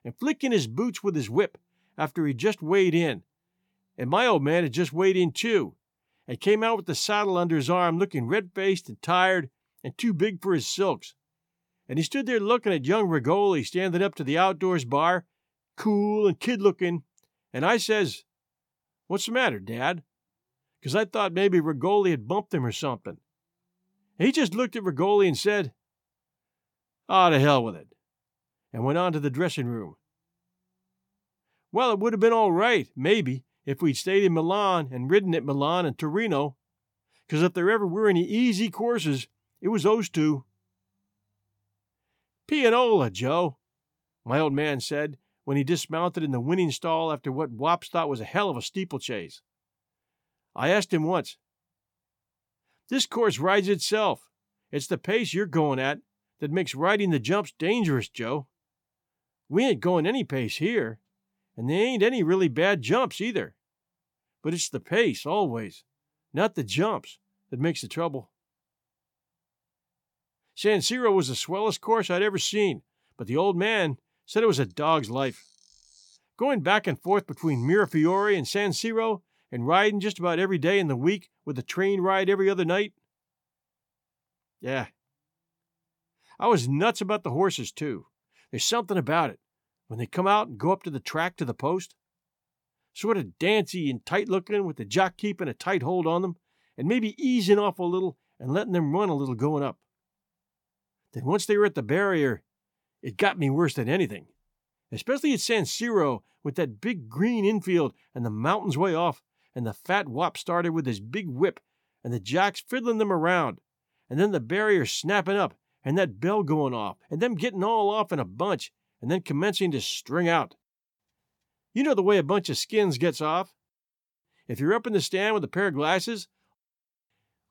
and flicking his boots with his whip after he just weighed in and my old man had just weighed in too and came out with the saddle under his arm, looking red faced and tired, and too big for his silks. And he stood there looking at young Rigoli standing up to the outdoors bar, cool and kid looking, and I says, What's the matter, Dad? Cause I thought maybe Rigoli had bumped him or something. And he just looked at Rigoli and said, Ah, oh, to hell with it and went on to the dressing room. Well, it would have been all right, maybe, if we'd stayed in Milan and ridden at Milan and Torino, because if there ever were any easy courses, it was those two. Pianola, Joe, my old man said when he dismounted in the winning stall after what Wops thought was a hell of a steeplechase. I asked him once, This course rides itself. It's the pace you're going at that makes riding the jumps dangerous, Joe. We ain't going any pace here and they ain't any really bad jumps, either. but it's the pace, always, not the jumps, that makes the trouble. san siro was the swellest course i'd ever seen, but the old man said it was a dog's life, going back and forth between mirafiori and san siro, and riding just about every day in the week, with a train ride every other night. yeah. i was nuts about the horses, too. there's something about it. When they come out and go up to the track to the post, sort of dancey and tight looking, with the jock keeping a tight hold on them, and maybe easing off a little and letting them run a little going up. Then once they were at the barrier, it got me worse than anything, especially at San Siro, with that big green infield and the mountains way off, and the fat wop started with his big whip, and the jocks fiddling them around, and then the barrier snapping up, and that bell going off, and them getting all off in a bunch. And then commencing to string out. You know the way a bunch of skins gets off. If you're up in the stand with a pair of glasses,